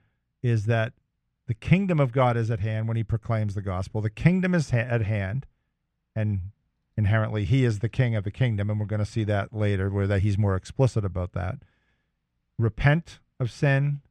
is that the kingdom of God is at hand when he proclaims the gospel. The kingdom is ha- at hand and inherently he is the king of the kingdom and we're going to see that later where that he's more explicit about that. Repent of sin,